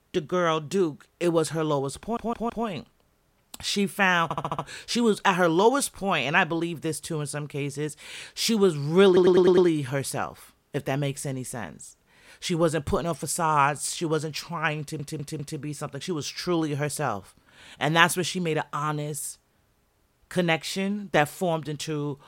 the girl Duke, it was her lowest point. She found she was at her lowest point and I believe this too in some cases, she was really herself, if that makes any sense. She wasn't putting on facades. She wasn't trying to be something. She was truly herself. And that's where she made an honest connection that formed into